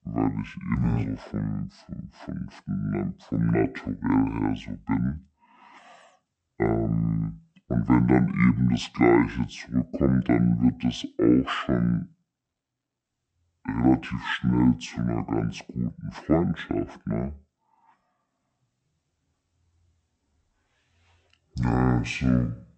weil ich eben ja. so vom, vom, vom, vom, vom Naturell her so bin. Ähm, und wenn dann eben das Gleiche zurückkommt, dann wird es auch schon relativ schnell zu einer ganz guten Freundschaft. Ne? Ja, naja, so